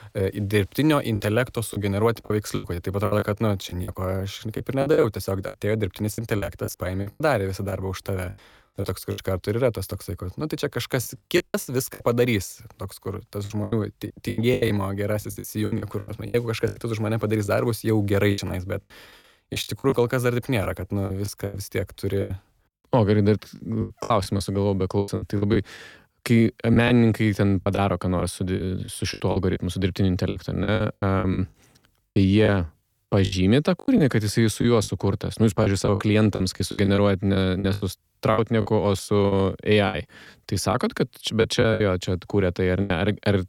dirbtinio intelekto sugeneruoti paveiksliukai, tai atrodo, kad, na, nu, čia nieko aš kaip ir nedariau, tiesiog atėjo dirbtinis intelektas, paėmė ir padarė visą darbą už tave. Na, toks kažkart ir yra tas toks vaikus, na, nu, tai čia kažkas kitas viską padarys, toks, kur tas žmonių tingėjimo gerasis įsijungia, kur, na, nu, jeigu kažkas kitus už mane padarys darbus, jau gerai čia nais. Bet... Iš tikrųjų, kol kas dar taip nėra, kad nu, viską vis tiek turi. O, gerai, dar klausimas su galu, be klausant. Tai labai, kai menininkai ten padaro, kad nors su šituo algoritmu, su, su dirbtiniu intelektu, ne, um, tai jie pažymė tą kūrinį, kad jisai su juo sukurtas. Na, nu, jūs pažiūrėjot savo klientams, kai sugeneruojat nesus ne trautiniu, o su AI. Tai sakot, kad čia atkūrė tai ar ne? Ar, ar